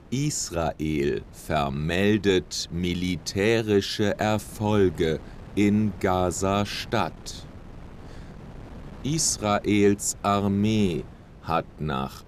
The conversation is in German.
Israel vermeldet militärische Erfolge in Gaza-Stadt. Israels Armee hat nach